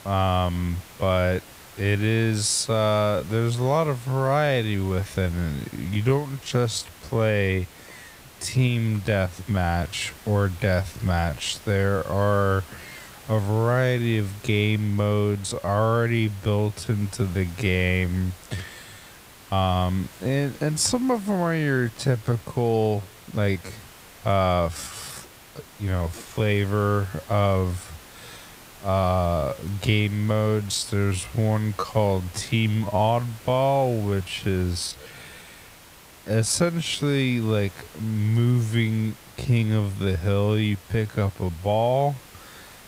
Um, but it is. Uh, there's a lot of variety within it. You don't just play team deathmatch or deathmatch. There are a variety of game modes already built into the game. Um, and, and some of them are your typical like uh, f- you know flavor of uh, game modes. There's one called Team Oddball, which is essentially like moving King of the Hill. You pick up a ball,